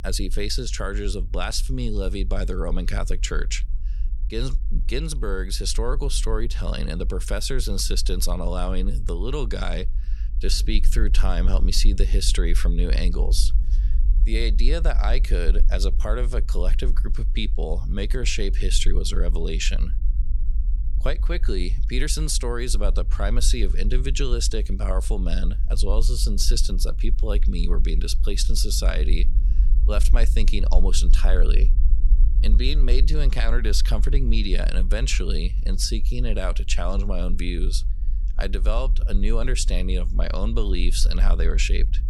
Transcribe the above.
as he faces charges of blasphemy levied by the Roman Catholic Church. Ginsberg's historical storytelling and the professor's insistence on allowing the little guy to speak through time helped me see the history from new angles. The idea that I could, as a part of a collective group of people, make or shape history was a revelation. Quite quickly, Peterson's stories about the primacy of individualistic and powerful men, as well as his insistence that people like me were being displaced in society, left my thinking almost entirely. In being made to encounter discomforting media, and eventually in seeking it out to challenge my own views, I developed a new understanding of my own beliefs and how they were shaped.